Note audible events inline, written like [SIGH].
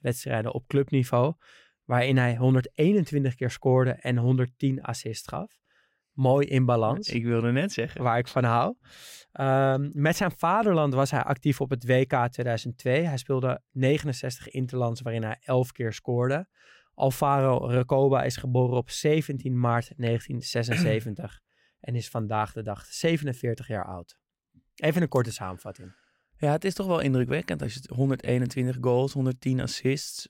wedstrijden op clubniveau, waarin hij 121 keer scoorde en 110 assists gaf. Mooi in balans. Ik wilde net zeggen. Waar ik van hou. Um, met zijn vaderland was hij actief op het WK 2002. Hij speelde 69 interlands waarin hij 11 keer scoorde. Alvaro Recoba is geboren op 17 maart 1976 [KIJKT] en is vandaag de dag 47 jaar oud. Even een korte samenvatting. Ja, het is toch wel indrukwekkend als je 121 goals, 110 assists,